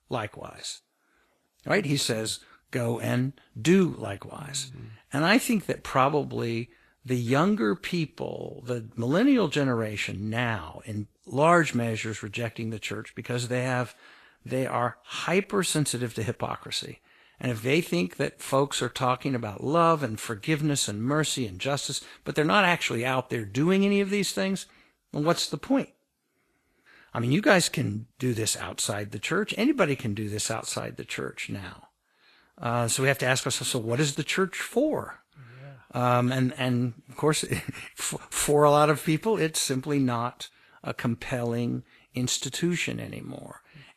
likewise, right? He says, go and do likewise. Mm-hmm. And I think that probably the younger people the millennial generation now in large measures rejecting the church because they have they are hypersensitive to hypocrisy and if they think that folks are talking about love and forgiveness and mercy and justice but they're not actually out there doing any of these things well, what's the point i mean you guys can do this outside the church anybody can do this outside the church now uh, so we have to ask ourselves so what is the church for um, and, and, of course, for, for a lot of people, it's simply not a compelling institution anymore.